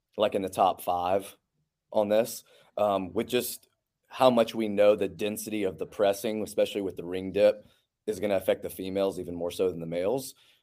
like in the top five on this um, with just how much we know the density of the pressing especially with the ring dip is going to affect the females even more so than the males